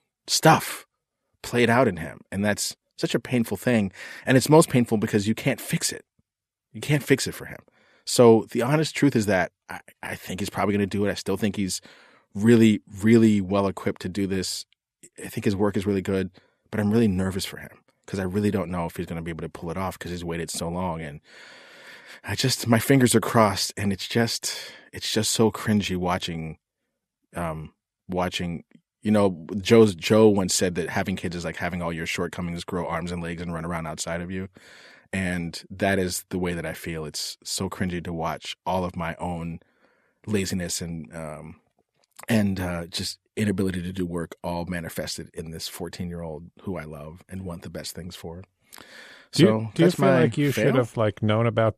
stuff played out in him. And that's such a painful thing. And it's most painful because you can't fix it. You can't fix it for him. So the honest truth is that I, I think he's probably going to do it. I still think he's really, really well equipped to do this. I think his work is really good, but I'm really nervous for him because i really don't know if he's going to be able to pull it off because he's waited so long and i just my fingers are crossed and it's just it's just so cringy watching um watching you know joe's joe once said that having kids is like having all your shortcomings grow arms and legs and run around outside of you and that is the way that i feel it's so cringy to watch all of my own laziness and um, and uh just inability to do work all manifested in this fourteen year old who I love and want the best things for. So do you, do you feel like you fail? should have like known about